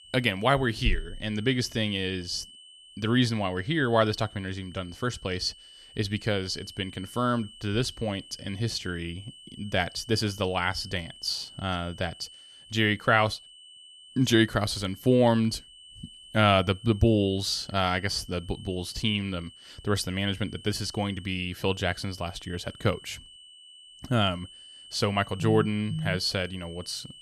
again why we're here and the biggest thing is the reason why we're here why this documentary is even done in the first place is because it's been confirmed to this point in history that this is the last dance uh, that Jerry Krause, Jerry Krause has informed uh the the Bulls uh, I guess the B- Bulls team the the rest of the management that this is going to be Phil Jackson's last year's head coach um. So, Michael Jordan has said, you know,